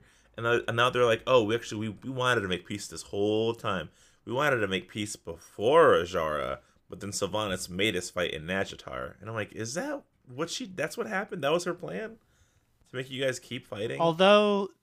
And, uh, and now they're like, oh, we actually, we, we wanted to make peace this whole time. We wanted to make peace before Azara, but then Sylvanas made us fight in Najatar. And I'm like, is that what she, that's what happened? That was her plan? To make you guys keep fighting. Although